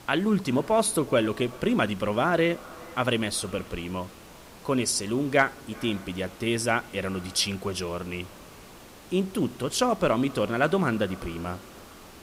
All'ultimo posto quello che prima di provare avrei messo per primo. Con esse lunga, i tempi di attesa erano di 5 giorni. In tutto, ciò però mi torna la domanda di prima.